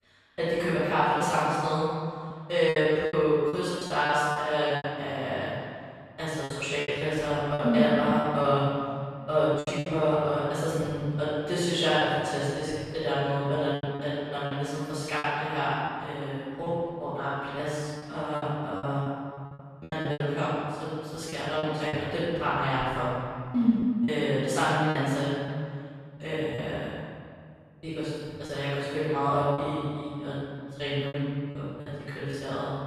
at de køber kaffe det samme sted. Øh, på kryds og tværs af, af, af altså socialklasser og mm. alder og, og typer og, altså sådan, og det synes jeg er fantastisk det der med, hvordan, at når man ligesom får skabt det her øh, rum hvor der er plads og, og man er velkommen så, så sker der nogle ting, og det brænder jeg for mm. øh, det samme er min ansatte øh, går, altså jeg går selvfølgelig meget op i, i at træne dem at de er kvalificerede